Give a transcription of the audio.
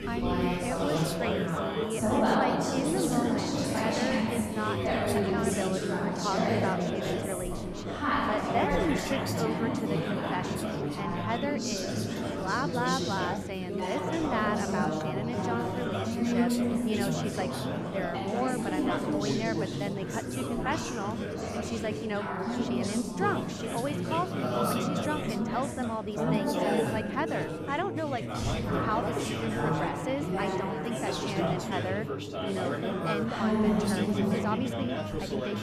i mean it was crazy it's like in the moment heather is not taking accountability for talking about shannon's relationship but then you shipped over to the confessional and heather is blah blah blah saying this and that about shannon and mm-hmm. john's relationship you know she's like there are more but i'm not going there but then they cut to confessional and she's like you know Shannon's drunk. She always calls people when she's drunk and tells them all these things and it's like Heather. I don't know like how the season progresses. I don't think that Shannon and Heather, you know, end on good terms because obviously I think they